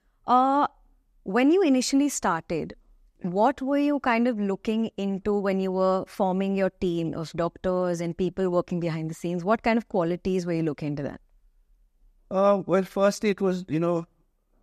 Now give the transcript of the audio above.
Uh when you initially started. What were you kind of looking into when you were forming your team of doctors and people working behind the scenes? What kind of qualities were you looking into that? Uh, well, firstly, it was, you know,